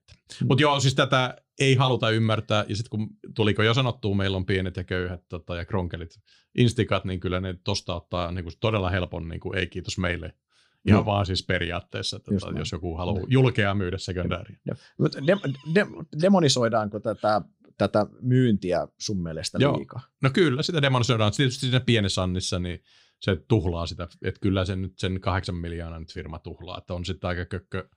Mutta joo, siis tätä ei haluta ymmärtää ja sitten kun tuliko jo sanottua, meillä on pienet ja köyhät tata, ja kronkelit instikat, niin kyllä ne tosta ottaa niin kuin, todella helpon niin kuin, ei kiitos meille ihan no. vaan siis periaatteessa, että jos joku haluaa on. julkea myydä sekundäärin. De- de- de- de- demonisoidaanko tätä, tätä myyntiä sun mielestä, No kyllä, sitä demonisoidaan. Tietysti siinä annissa, niin se tuhlaa sitä, että kyllä sen nyt sen kahdeksan miljoonaa firma tuhlaa, että on sitten aika kökkö